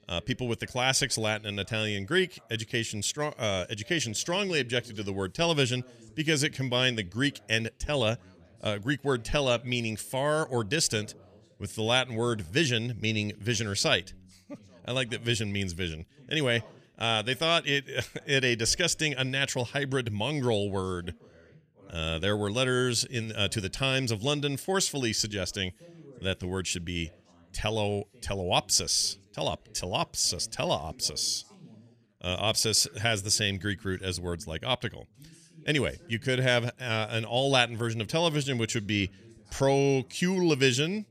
Uh, people with the classics Latin and Italian-Greek education, stro- uh, education strongly objected to the word television because it combined the Greek and tele, uh, Greek word tele meaning far or distant with the Latin word vision meaning vision or sight. I like that vision means vision. Anyway, uh, they thought it, it a disgusting unnatural hybrid mongrel word. Uh, there were letters in, uh, to the Times of London forcefully suggesting that the word should be tele, teleopsis. Tele, telopsis, teleopsis. Uh, opsis has the same Greek root as words like optical. Anyway, you could have uh, an all-Latin version of television, which would be proculovision,